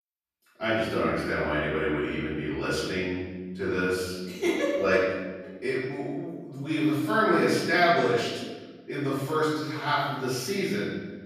i just don't understand why anybody would even be listening to this like it, w- w- we've firmly established in the first half of the season